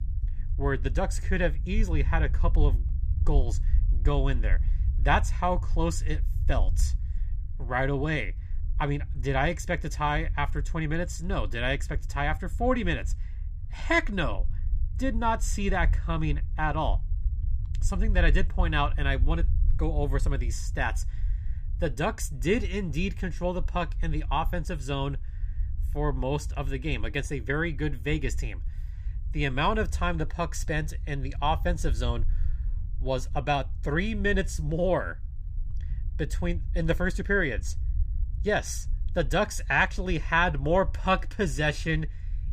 where the Ducks could have easily had a couple of goals go in there. That's how close it felt right away. I mean, did I expect a tie after twenty minutes? No. Did I expect a tie after forty minutes? Heck, no did not see that coming at all something that I did point out and I want to go over some of these stats the ducks did indeed control the puck in the offensive zone for most of the game against a very good Vegas team the amount of time the puck spent in the offensive zone was about three minutes more between in the first two periods yes the ducks actually had more puck possession